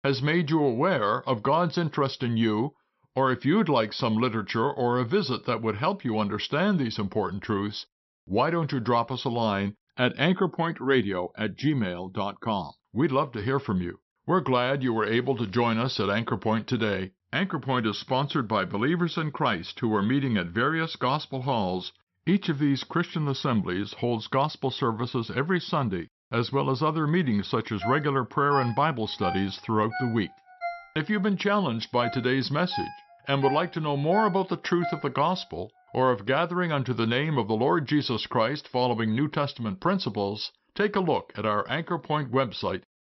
has made you aware of God's interest in you, or if you'd like some literature or a visit that would help you understand these important truths, why don't you drop us a line? At anchorpointradio at com. We'd love to hear from you. We're glad you were able to join us at Anchor Point today. Anchor Point is sponsored by believers in Christ who are meeting at various gospel halls. Each of these Christian assemblies holds gospel services every Sunday, as well as other meetings such as regular prayer and Bible studies throughout the week. If you've been challenged by today's message and would like to know more about the truth of the gospel, or of gathering unto the name of the Lord Jesus Christ following New Testament principles, take a look at our Anchor Point website